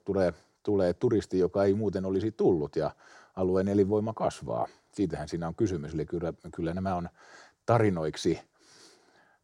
tulee, tulee turisti, joka ei muuten olisi tullut ja alueen elinvoima kasvaa. Siitähän siinä on kysymys. Eli kyllä, kyllä, nämä on